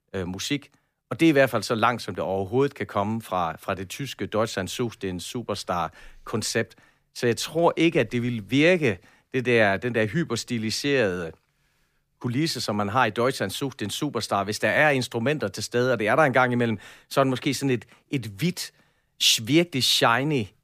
uh, og det er i hvert fald så langt, som det overhovedet kan komme fra, fra det tyske Deutschland-Superstar-koncept. Så jeg tror ikke, at det vil virke, det der, den der hyperstiliserede kulisse, som man har i Deutschland-Superstar, hvis der er instrumenter til stede, og det er der engang imellem, så er det måske sådan et hvidt, et virkelig shiny øh,